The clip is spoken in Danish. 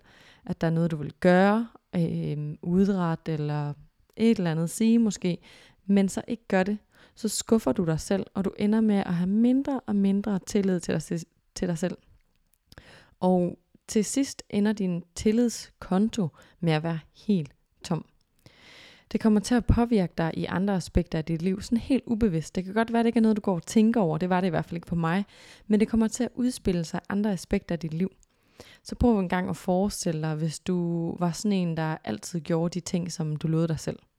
at der er noget, du vil gøre, øh, udrette eller et eller andet sige måske, men så ikke gør det, så skuffer du dig selv, og du ender med at have mindre og mindre tillid til dig, til dig selv. Og til sidst ender din tillidskonto med at være helt. Tom. Det kommer til at påvirke dig i andre aspekter af dit liv Sådan helt ubevidst Det kan godt være at det ikke er noget du går og tænker over Det var det i hvert fald ikke på mig Men det kommer til at udspille sig andre aspekter af dit liv Så prøv en gang at forestille dig Hvis du var sådan en der altid gjorde de ting som du lovede dig selv